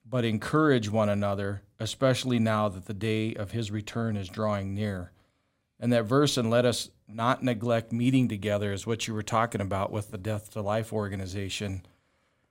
but encourage one another especially now that the day of his return is drawing near and that verse and let us not neglect meeting together is what you were talking about with the death to life organization